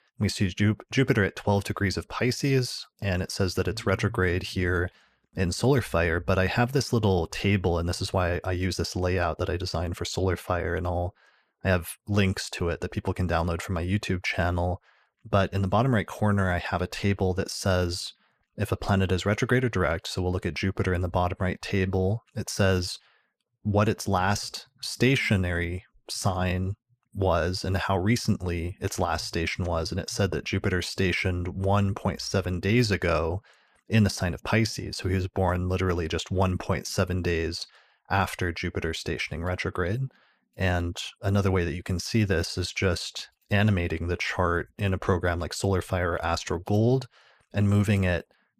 We see Ju- Jupiter at 12 degrees of Pisces and it says that it's retrograde here in Solar Fire, but I have this little table and this is why I use this layout that I designed for Solar Fire and all. I have links to it that people can download from my YouTube channel, but in the bottom right corner I have a table that says if a planet is retrograde or direct, so we'll look at Jupiter in the bottom right table. It says what its last stationary sign was and how recently its last station was. And it said that Jupiter stationed 1.7 days ago in the sign of Pisces. So he was born literally just 1.7 days after Jupiter stationing retrograde. And another way that you can see this is just animating the chart in a program like Solar Fire or Astro Gold and moving it.